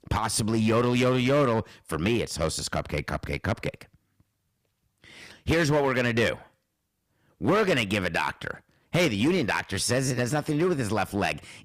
Possibly yodel, yodel, yodel. For me, it's hostess cupcake, cupcake, cupcake. Here's what we're going to do we're going to give a doctor. Hey, the union doctor says it has nothing to do with his left leg.